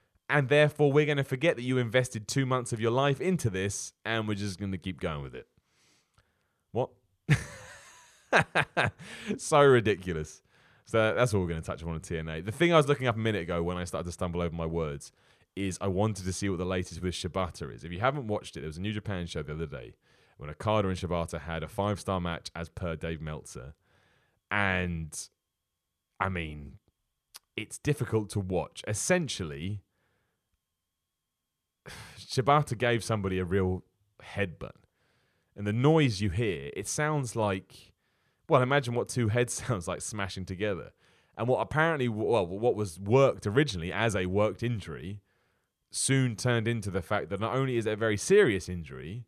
and therefore we're going to forget that you invested two months of your life into this, and we're just going to keep going with it. What? so ridiculous. So that's all we're going to touch on at TNA. The thing I was looking up a minute ago when I started to stumble over my words is I wanted to see what the latest with Shibata is. If you haven't watched it, there was a New Japan show the other day when Akada and Shibata had a five-star match as per Dave Meltzer, and I mean. It's difficult to watch. Essentially, Shibata gave somebody a real headbutt, and the noise you hear—it sounds like, well, imagine what two heads sounds like smashing together. And what apparently, well, what was worked originally as a worked injury, soon turned into the fact that not only is it a very serious injury,